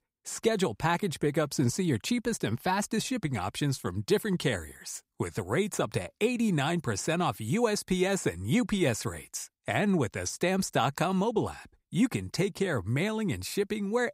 Schedule package pickups and see your cheapest and fastest shipping options from different carriers with rates up to 89% off USPS and UPS rates. And with the stamps.com mobile app, you can take care of mailing and shipping